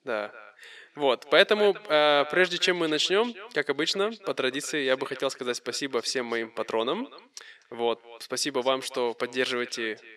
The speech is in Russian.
да. Вот, поэтому, прежде чем мы начнем, как обычно, по традиции, я бы хотел сказать спасибо всем моим патронам. Вот, спасибо вам, что поддерживаете